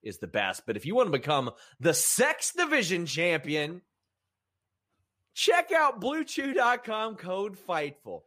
is the best. But if you want to become the Sex Division Champion, check out bluechew.com code FIGHTFUL.